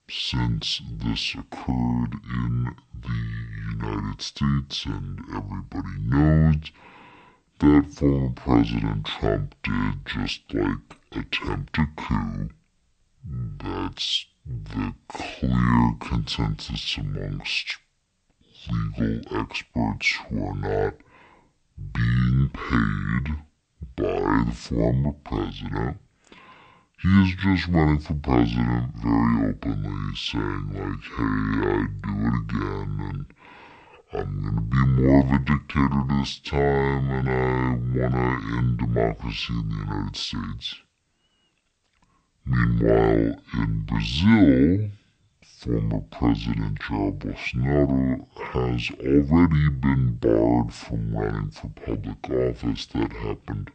since this occurred in the United States, and everybody knows that former President Trump did just like attempt a coup that's the clear consensus amongst legal experts who are not being paid by the former president he is just running for president very openly saying like hey i do it again and i'm going to be more of a dictator this time and i want to end democracy in the united states meanwhile in brazil Former President Jair Bolsonaro has already been barred from running for public office. That happened